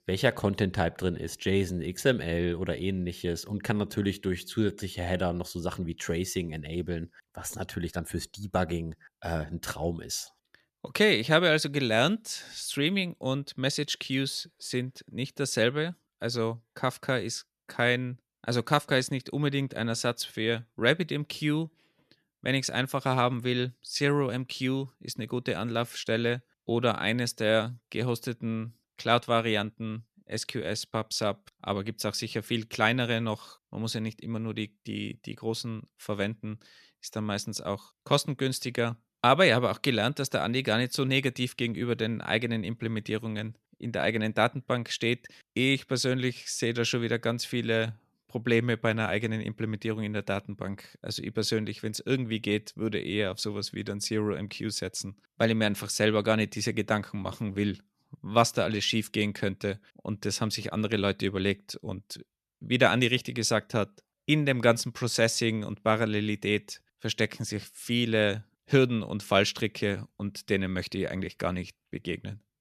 welcher Content Type drin ist, JSON, XML oder ähnliches und kann natürlich durch zusätzliche Header noch so Sachen wie Tracing enablen, was natürlich dann fürs Debugging äh, ein Traum ist. Okay, ich habe also gelernt, Streaming und Message Queues sind nicht dasselbe, also Kafka ist kein, also Kafka ist nicht unbedingt ein Ersatz für RabbitMQ. Wenn ich es einfacher haben will, ZeroMQ ist eine gute Anlaufstelle oder eines der gehosteten Cloud-Varianten, SQS PubSub. Aber gibt es auch sicher viel kleinere noch, man muss ja nicht immer nur die, die, die großen verwenden, ist dann meistens auch kostengünstiger. Aber ich habe auch gelernt, dass der Andi gar nicht so negativ gegenüber den eigenen Implementierungen in der eigenen Datenbank steht. Ich persönlich sehe da schon wieder ganz viele. Probleme bei einer eigenen Implementierung in der Datenbank. Also ich persönlich, wenn es irgendwie geht, würde eher auf sowas wie dann ZeroMQ setzen, weil ich mir einfach selber gar nicht diese Gedanken machen will, was da alles schief gehen könnte und das haben sich andere Leute überlegt und wie an Andi richtig gesagt hat. In dem ganzen Processing und Parallelität verstecken sich viele Hürden und Fallstricke und denen möchte ich eigentlich gar nicht begegnen.